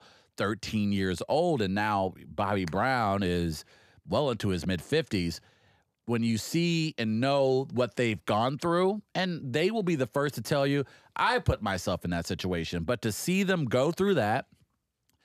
13 years old, and now Bobby Brown is well into his mid 50s. When you see and know what they've gone through, and they will be the first to tell you, I put myself in that situation. But to see them go through that,